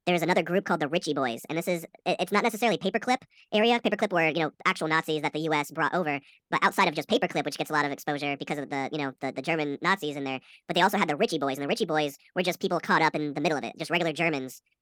there is another group called the ritchie boys and this is it, it's not necessarily paperclip area paperclip were, you know actual nazis that the us brought over but outside of just paperclip which gets a lot of exposure because of the you know the the german nazis in their but they also had the Ritchie boys, and the Ritchie boys were just people caught up in the middle of it—just regular Germans